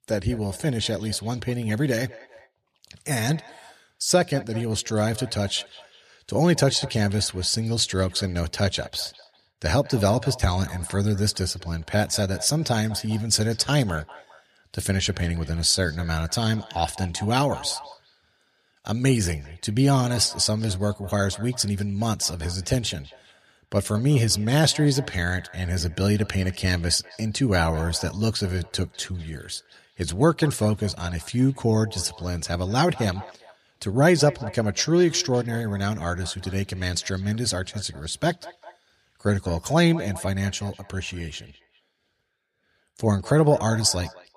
that he will finish at least one painting every day, and second, that he will strive to touch, to only touch the canvas with single strokes and no touch-ups, to help develop his talent and further this discipline. Pat said that sometimes he even set a timer. To finish a painting within a certain amount of time, often two hours. Amazing. To be honest, some of his work requires weeks and even months of his attention. But for me, his mastery is apparent and his ability to paint a canvas in two hours that looks as if it took two years. His work and focus on a few core disciplines have allowed him to rise up and become a truly extraordinary renowned artist who today commands tremendous artistic respect, critical acclaim, and financial appreciation. For incredible artists like